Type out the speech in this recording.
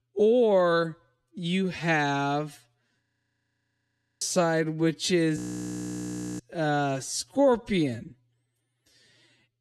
Or you have reverse side, which is uh, scorpion.